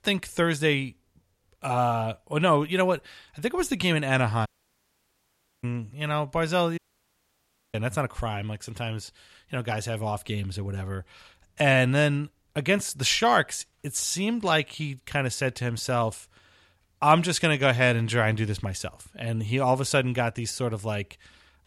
think Thursday. Oh uh, no, you know what? I think it was the game in Anaheim thinking, you know, Barzell, you again, that's not a crime. Like sometimes, you know, guys have off games or whatever. And then against the Sharks, it seemed like he kind of said to himself, "I'm just going to go ahead and try and do this myself." And he all of a sudden got these sort of like.